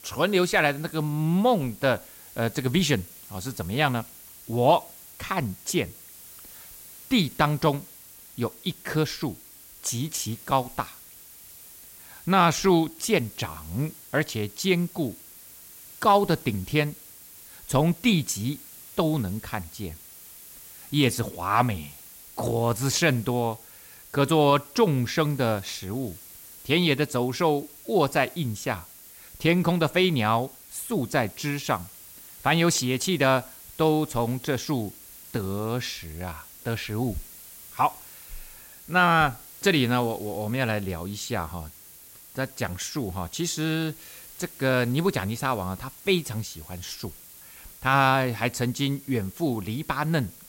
存留下来的那个梦的呃这个 vision 啊、哦、是怎么样呢？我看见地当中有一棵树。极其高大，那树见长而且坚固，高的顶天，从地极都能看见。叶子华美，果子甚多，可做众生的食物。田野的走兽卧在印下，天空的飞鸟宿在枝上，凡有血气的都从这树得食啊，得食物。好，那。这里呢，我我我们要来聊一下哈，在讲树哈。其实这个尼布贾尼沙王啊，他非常喜欢树，他还曾经远赴黎巴嫩